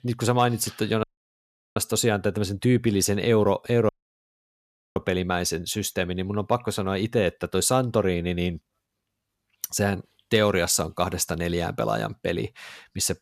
Niin, kun sä mainitsit, Jonas, tosiaan tämän tyypillisen euro, europelimäisen systeemin, niin mun on pakko sanoa itse, että toi Santorini, niin sehän teoriassa on kahdesta neljään pelaajan peli, missä